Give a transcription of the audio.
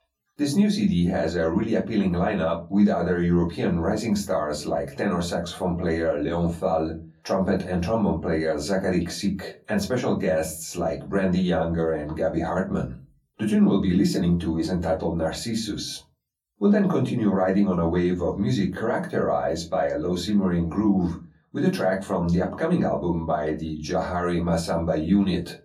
This new CD has a really appealing lineup, with other European rising stars like tenor saxophone player Leon Falle, trumpet and trombone player Zachary Sik and special guests like Brandy Younger and Gabby Hartman. The tune we'll be listening to is entitled Narcissus. We'll then continue riding on a wave of music characterized by a low-simmering groove with a track from the upcoming album by the Jahari Masamba Unit,